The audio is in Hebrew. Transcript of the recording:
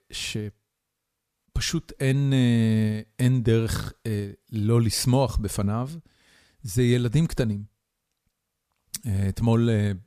ש... אין... אין דרך לא לשמוח בפניו, זה ילדים קטנים. אתמול